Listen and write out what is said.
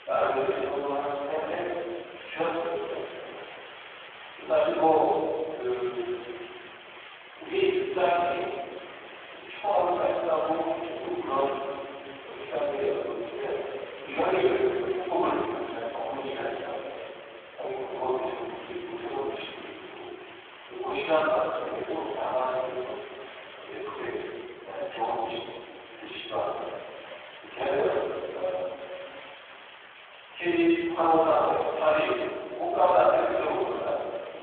나를 위해서 이 정도는 해해 주셔야죠, 그죠? 네. 사실 뭐그 우리의 일상이 좀 피곤하고 짜증나고 좀 힘들고 그런 시간들의 연속인데 유일하게 그래도 좀 행복을 주는 시간이 먹는 시간이잖아요. 그죠? 하루에 뭐두번 드시는 분들도 있고 세번 드시는 분들도 있고. 근데 그 시간만큼이라도 나만을 위해서 예쁘게 좋은 음식 드시기 바랍니다. 그렇게 해야 돼요. k 8 5 4 9님 차디, 꽃감 라떼 드셔보셨나요?